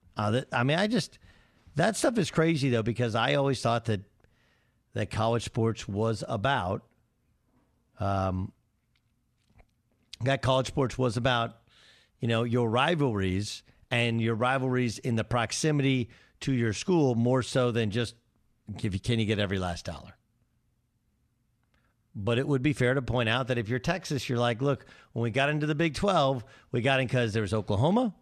Uh, that, I mean, I just that stuff is crazy though, because I always thought that that college sports was about. Um, that college sports was about, you know, your rivalries and your rivalries in the proximity to your school more so than just give you, can you get every last dollar. But it would be fair to point out that if you're Texas, you're like, look, when we got into the Big 12, we got in because there was Oklahoma,